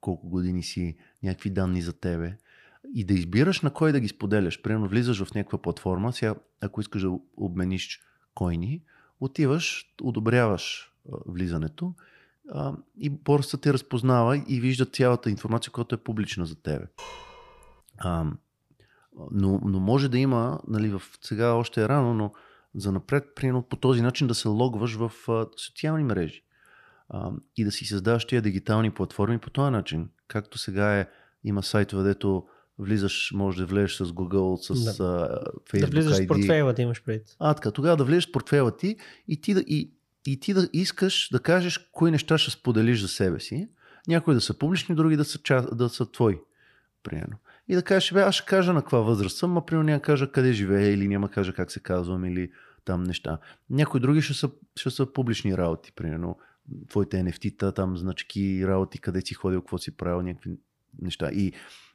Колко години си? Някакви данни за тебе? И да избираш на кой да ги споделяш. Примерно влизаш в някаква платформа, сега, ако искаш да обмениш койни, отиваш, одобряваш влизането и борста те разпознава и вижда цялата информация, която е публична за тебе. Но, но може да има, нали, в сега още е рано, но за напред, приемно, по този начин да се логваш в а, социални мрежи и да си създаваш тия дигитални платформи по този начин, както сега е, има сайтове, дето влизаш, може да влезеш с Google, с да. Uh, Facebook Да влизаш с ти имаш преди. А, така, тогава да влезеш с портфелата ти и ти, да, и, и ти да искаш да кажеш кои неща ще споделиш за себе си, някои да са публични, други да са, да са твои, приемно и да кажеш, бе, аз ще кажа на каква възраст съм, а примерно няма кажа къде живее или няма кажа как се казвам или там неща. Някои други ще са, ще са публични работи, примерно твоите NFT-та, там значки, работи, къде си ходил, какво си правил, някакви неща. И